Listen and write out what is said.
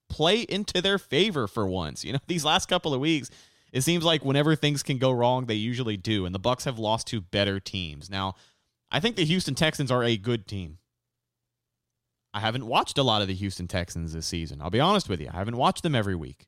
play into their favor for once. You know, these last couple of weeks, it seems like whenever things can go wrong, they usually do. And the Bucks have lost to better teams. Now, I think the Houston Texans are a good team i haven't watched a lot of the houston texans this season i'll be honest with you i haven't watched them every week